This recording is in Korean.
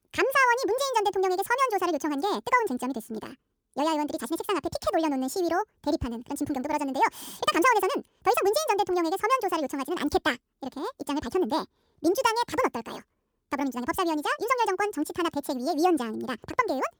감사원이 문재인 전 대통령에게 서면 조사를 요청한 게 뜨거운 쟁점이 됐습니다. 여야 의원들이 자신의 책상 앞에 피켓 올려놓는 시위로 대립하는 그런 진풍경도 벌어졌는데요. 일단 감사원에서는 더 이상 문재인 전 대통령에게 서면 조사를 요청하지는 않겠다. 이렇게 입장을 밝혔는데, 민주당의 답은 어떨까요? 더불어민주당의 법사위원이자 윤석열 정권 정치 탄압 대책위의 위원장입니다. 박범계 의원